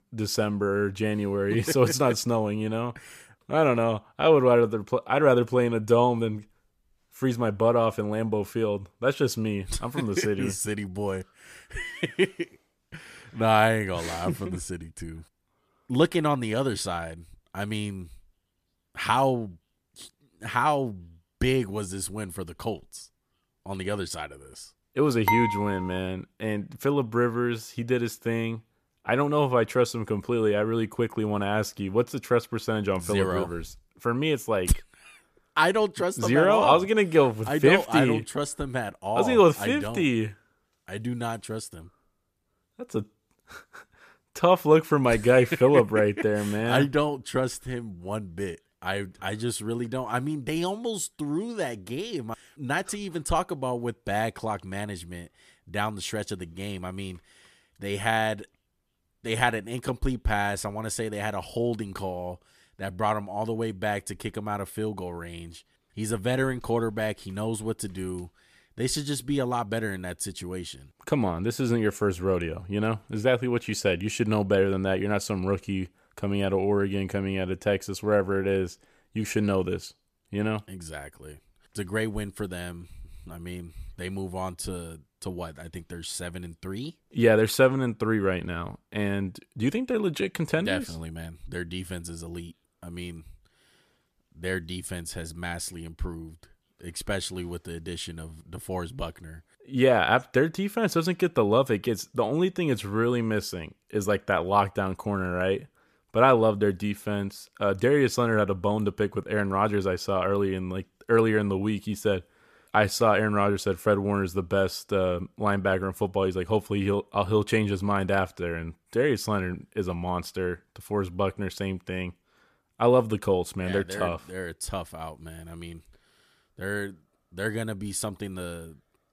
December, or January, so it's not snowing. You know, I don't know. I would rather play, I'd rather play in a dome than freeze my butt off in Lambeau Field. That's just me. I'm from the city, city boy. no, nah, I ain't gonna lie. I'm from the city too. Looking on the other side, I mean, how how big was this win for the Colts on the other side of this? It was a huge win, man. And Philip Rivers, he did his thing. I don't know if I trust him completely. I really quickly want to ask you what's the trust percentage on Philip Rivers? For me, it's like. I don't trust zero? him. Zero? I was going to go with 50. I don't, I don't trust him at all. I was going to go with 50. I, I do not trust him. That's a tough look for my guy, Philip, right there, man. I don't trust him one bit i I just really don't I mean they almost threw that game not to even talk about with bad clock management down the stretch of the game. I mean they had they had an incomplete pass. I want to say they had a holding call that brought him all the way back to kick him out of field goal range. He's a veteran quarterback. he knows what to do. They should just be a lot better in that situation. Come on, this isn't your first rodeo, you know exactly what you said. you should know better than that you're not some rookie. Coming out of Oregon, coming out of Texas, wherever it is, you should know this, you know? Exactly. It's a great win for them. I mean, they move on to, to what? I think they're seven and three? Yeah, they're seven and three right now. And do you think they're legit contenders? Definitely, man. Their defense is elite. I mean, their defense has massively improved, especially with the addition of DeForest Buckner. Yeah, their defense doesn't get the love it gets. The only thing it's really missing is like that lockdown corner, right? but i love their defense. Uh, Darius Leonard had a bone to pick with Aaron Rodgers. I saw early in, like, earlier in the week he said I saw Aaron Rodgers said Fred Warner is the best uh, linebacker in football. He's like hopefully he'll I'll, he'll change his mind after and Darius Leonard is a monster. DeForest Buckner same thing. I love the Colts, man. Yeah, they're, they're tough. They're a tough out, man. I mean they're they're going to be something to